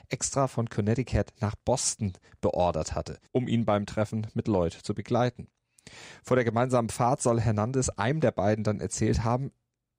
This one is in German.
extra von Connecticut nach Boston beordert hatte, um ihn beim Treffen mit Lloyd zu begleiten. Vor der gemeinsamen Fahrt soll Hernandez einem der beiden dann erzählt haben,